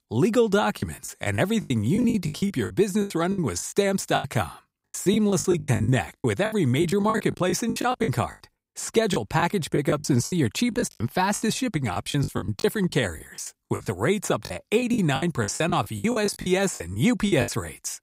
legal documents, and everything you need to keep your business running with Stamps.com seamlessly connect with every major marketplace and shopping cart. Schedule package pickups and see your cheapest and fastest shipping options from different carriers. With rates up to 89% off USPS and UPS rates.